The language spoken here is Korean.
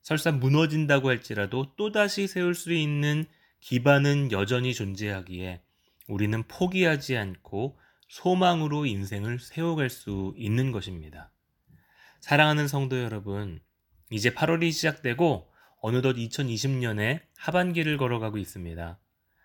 설사 무너진다고 할지라도 또다시 세울 수 있는 기반은 여전히 존재하기에 우리는 포기하지 않고 소망으로 인생을 세워갈 수 있는 것입니다. 사랑하는 성도 여러분 이제 8월이 시작되고 어느덧 2020년에 하반기를 걸어가고 있습니다.